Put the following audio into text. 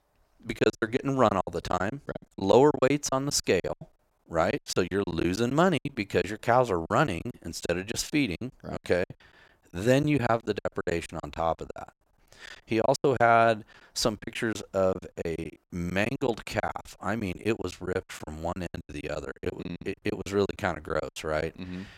because they're getting run all the time, right? Lower weights on the scale, right? So you're losing money because your cows are running instead of just feeding. Right. okay. Then you have the depredation on top of that he also had some pictures of a mangled calf i mean it was ripped from one end to the other it was mm-hmm. it, it was really kind of gross right mm-hmm.